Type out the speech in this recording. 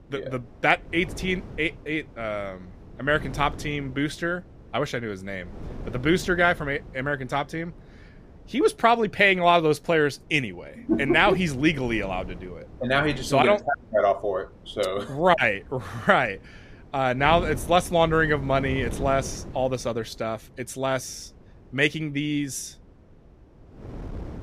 The yeah. the that 18 eight, – eight, um American Top Team booster. I wish I knew his name, but the booster guy from a- American Top Team, he was probably paying a lot of those players anyway, and now he's legally allowed to do it, and now he just so I don't cut right off for it. So right, right. Uh, now it's less laundering of money it's less all this other stuff it's less making these